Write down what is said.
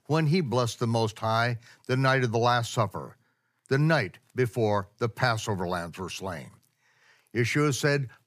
when he blessed the Most High the night of the Last Supper, the night before the Passover lambs were slain. Yeshua said,